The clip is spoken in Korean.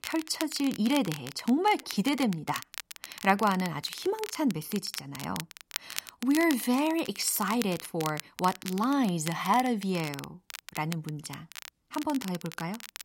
펼쳐질 일에 대해 정말 기대됩니다. 라고 하는 아주 희망찬 메시지잖아요. We're very excited for what lies ahead of you. 라는 문장. 한번더 해볼까요?